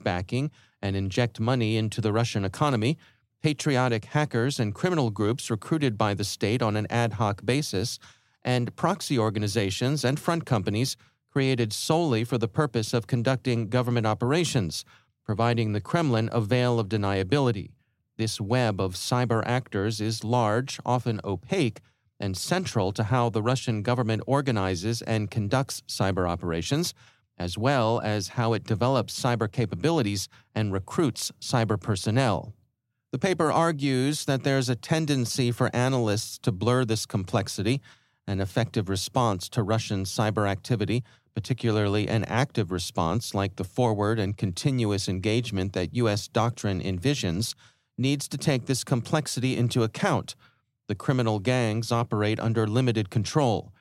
backing and inject money into the Russian economy, patriotic hackers and criminal groups recruited by the state on an ad hoc basis, and proxy organizations and front companies created solely for the purpose of conducting government operations, providing the Kremlin a veil of deniability. This web of cyber actors is large, often opaque. And central to how the Russian government organizes and conducts cyber operations, as well as how it develops cyber capabilities and recruits cyber personnel. The paper argues that there's a tendency for analysts to blur this complexity. An effective response to Russian cyber activity, particularly an active response like the forward and continuous engagement that U.S. doctrine envisions, needs to take this complexity into account the criminal gangs operate under limited control